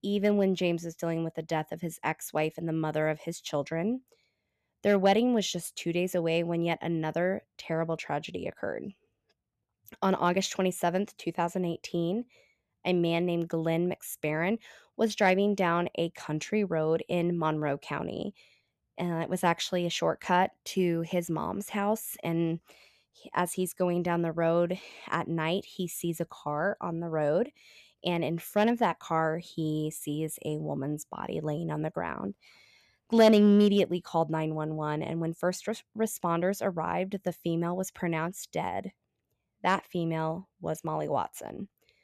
even when James was dealing with the death of his ex wife and the mother of his children. Their wedding was just two days away when yet another terrible tragedy occurred. On August 27th, 2018, a man named Glenn McSperrin was driving down a country road in Monroe County and uh, it was actually a shortcut to his mom's house and he, as he's going down the road at night he sees a car on the road and in front of that car he sees a woman's body laying on the ground. Glenn immediately called 911 and when first res- responders arrived the female was pronounced dead. That female was Molly Watson.